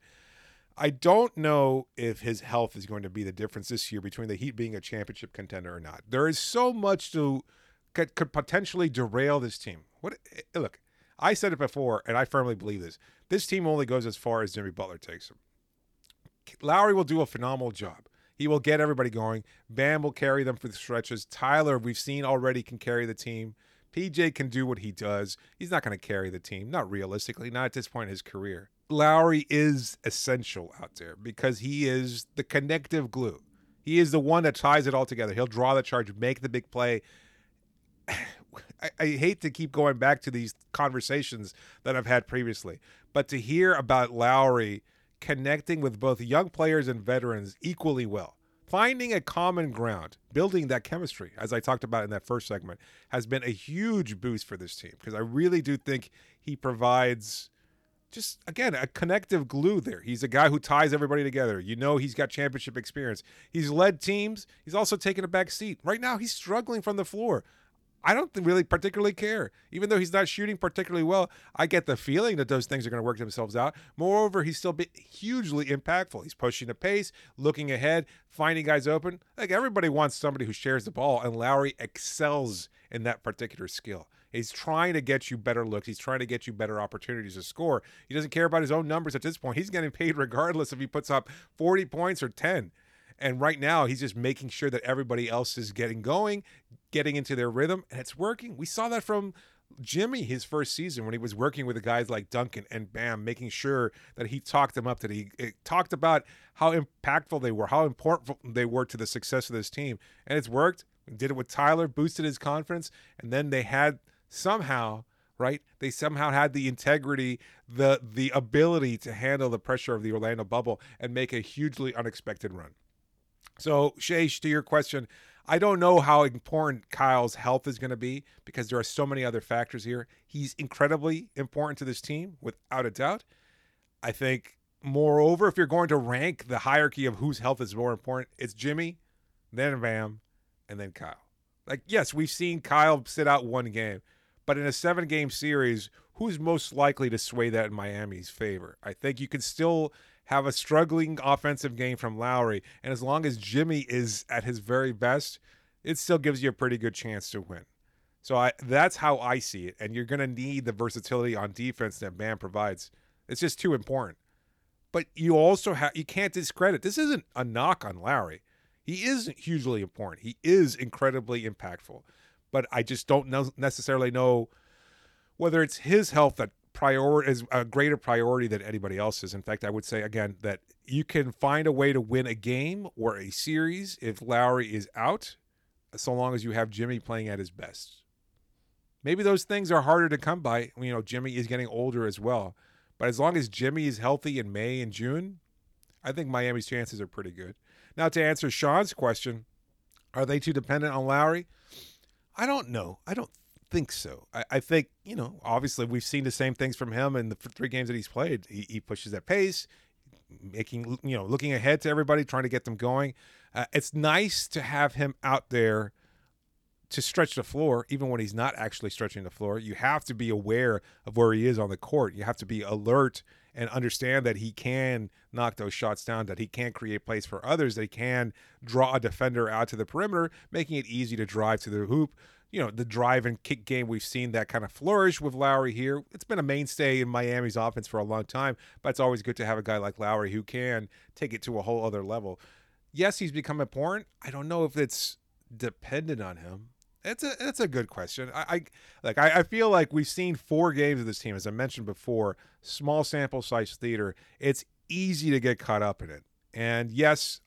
I don't know if his health is going to be the difference this year between the Heat being a championship contender or not. There is so much to could, could potentially derail this team. What look? I said it before, and I firmly believe this this team only goes as far as Jimmy Butler takes them. Lowry will do a phenomenal job, he will get everybody going. Bam will carry them for the stretches. Tyler, we've seen already, can carry the team. PJ can do what he does. He's not going to carry the team, not realistically, not at this point in his career. Lowry is essential out there because he is the connective glue. He is the one that ties it all together. He'll draw the charge, make the big play. I, I hate to keep going back to these conversations that I've had previously, but to hear about Lowry connecting with both young players and veterans equally well, finding a common ground, building that chemistry, as I talked about in that first segment, has been a huge boost for this team because I really do think he provides. Just again, a connective glue there. He's a guy who ties everybody together. You know, he's got championship experience. He's led teams. He's also taken a back seat. Right now, he's struggling from the floor. I don't really particularly care. Even though he's not shooting particularly well, I get the feeling that those things are going to work themselves out. Moreover, he's still been hugely impactful. He's pushing the pace, looking ahead, finding guys open. Like everybody wants somebody who shares the ball, and Lowry excels in that particular skill. He's trying to get you better looks. He's trying to get you better opportunities to score. He doesn't care about his own numbers at this point. He's getting paid regardless if he puts up 40 points or 10. And right now, he's just making sure that everybody else is getting going, getting into their rhythm, and it's working. We saw that from Jimmy his first season when he was working with the guys like Duncan and bam, making sure that he talked them up, that he it talked about how impactful they were, how important they were to the success of this team. And it's worked. We did it with Tyler, boosted his confidence, and then they had. Somehow, right? They somehow had the integrity, the the ability to handle the pressure of the Orlando bubble and make a hugely unexpected run. So, Shay, to your question, I don't know how important Kyle's health is going to be because there are so many other factors here. He's incredibly important to this team, without a doubt. I think, moreover, if you're going to rank the hierarchy of whose health is more important, it's Jimmy, then Ram, and then Kyle. Like, yes, we've seen Kyle sit out one game. But in a seven-game series, who's most likely to sway that in Miami's favor? I think you can still have a struggling offensive game from Lowry, and as long as Jimmy is at his very best, it still gives you a pretty good chance to win. So I, that's how I see it, and you're going to need the versatility on defense that Bam provides. It's just too important. But you also have—you can't discredit. This isn't a knock on Lowry. He is not hugely important. He is incredibly impactful. But I just don't know, necessarily know whether it's his health that priori- is a greater priority than anybody else's. In fact, I would say again that you can find a way to win a game or a series if Lowry is out, so long as you have Jimmy playing at his best. Maybe those things are harder to come by. You know, Jimmy is getting older as well. But as long as Jimmy is healthy in May and June, I think Miami's chances are pretty good. Now, to answer Sean's question, are they too dependent on Lowry? i don't know i don't think so I, I think you know obviously we've seen the same things from him in the three games that he's played he, he pushes that pace making you know looking ahead to everybody trying to get them going uh, it's nice to have him out there to stretch the floor even when he's not actually stretching the floor you have to be aware of where he is on the court you have to be alert and understand that he can knock those shots down, that he can't create place for others. They can draw a defender out to the perimeter, making it easy to drive to the hoop. You know, the drive and kick game we've seen that kind of flourish with Lowry here. It's been a mainstay in Miami's offense for a long time, but it's always good to have a guy like Lowry who can take it to a whole other level. Yes, he's become important. I don't know if it's dependent on him. It's a, it's a good question. I, I like I, I feel like we've seen four games of this team, as I mentioned before, small sample size theater. It's easy to get caught up in it. And yes,